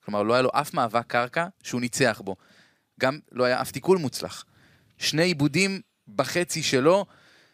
כלומר, לא היה לו אף מאבק קרקע שהוא ניצח בו, גם לא היה אף תיקול מוצלח. שני עיבודים בחצי שלו,